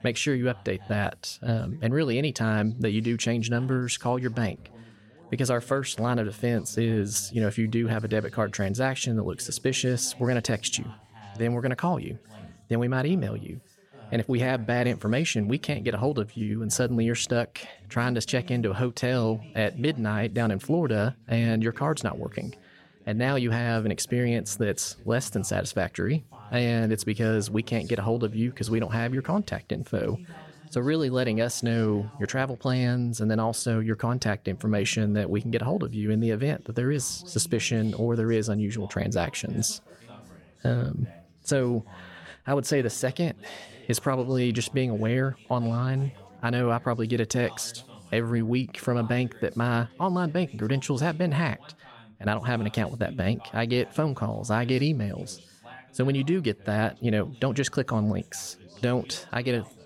make sure you update that. Um, and really, anytime that you do change numbers, call your bank because our first line of defense is, you know, if you do have a debit card transaction that looks suspicious, we're going to text you. Then we're going to call you. Then we might email you. And if we have bad information, we can't get a hold of you and suddenly you're stuck trying to check into a hotel at midnight down in Florida and your card's not working. And now you have an experience that's less than satisfactory and it's because we can't get a hold of you because we don't have your contact info so really letting us know your travel plans and then also your contact information that we can get a hold of you in the event that there is suspicion or there is unusual transactions mm-hmm. um, so i would say the second is probably just being aware online i know i probably get a text every week from a bank that my online banking credentials have been hacked and i don't have an account with that bank i get phone calls i get emails so when you do get that you know don't just click on links don't, i get a